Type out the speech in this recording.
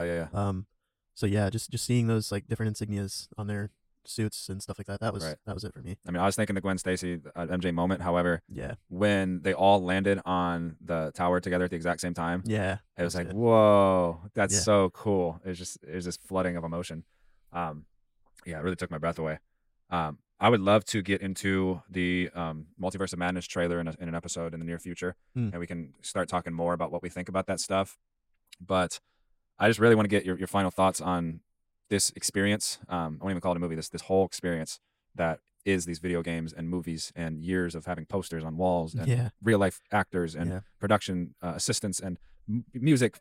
yeah, yeah. Um so yeah, just just seeing those like different insignias on their suits and stuff like that. That was right. that was it for me. I mean, I was thinking the Gwen Stacy uh, MJ moment, however. Yeah. When they all landed on the tower together at the exact same time. Yeah. It was, like, yeah. so cool. it was like, whoa, that's so cool. It's just it's this flooding of emotion. Um, yeah, it really took my breath away. Um, I would love to get into the um multiverse of madness trailer in a in an episode in the near future mm. and we can start talking more about what we think about that stuff. But I just really want to get your your final thoughts on this experience—I um, won't even call it a movie. This this whole experience—that is these video games and movies and years of having posters on walls and yeah. real life actors and yeah. production uh, assistants and m- music